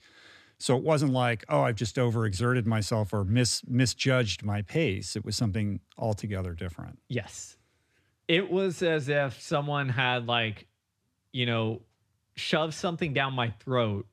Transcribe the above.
So it wasn't like, oh, I've just overexerted myself or mis- misjudged my pace. It was something altogether different. Yes. It was as if someone had, like, you know, shoved something down my throat